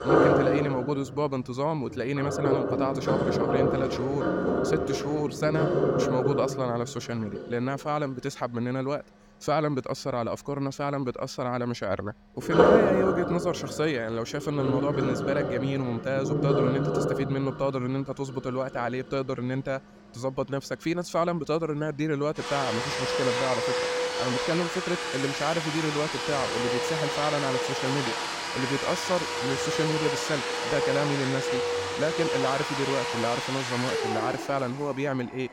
ممكن تلاقيني موجود اسبوع بانتظام وتلاقيني مثلا انقطعت شهر شهرين ثلاث شهور ست شهور سنه مش موجود اصلا على السوشيال ميديا لانها فعلا بتسحب مننا الوقت فعلا بتاثر على افكارنا فعلا بتاثر على مشاعرنا وفي النهايه هي وجهه نظر شخصيه يعني لو شايف ان الموضوع بالنسبه لك جميل وممتاز وبتقدر ان انت تستفيد منه بتقدر ان انت تظبط الوقت عليه بتقدر ان انت تظبط نفسك في ناس فعلا بتقدر انها تدير الوقت بتاعها مفيش مشكله في ده على فكره انا بتكلم فكره اللي مش عارف يدير الوقت بتاعه اللي بيتسحل فعلا على السوشيال ميديا اللي بيتاثر من السوشيال ميديا بالسلب ده كلامي للناس دي لكن اللي عارف يدير وقته اللي عارف ينظم وقته عارف فعلا هو بيعمل ايه